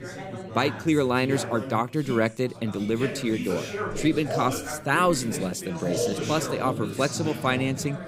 bite clear aligners are doctor directed and delivered to your door treatment costs thousands less than braces plus they offer flexible financing